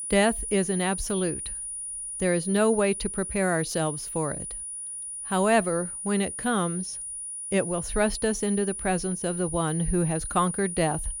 "Death is an absolute. There is no way to prepare ourselves for it. However, when it comes, it will thrust us into the presence of the one who has conquered death,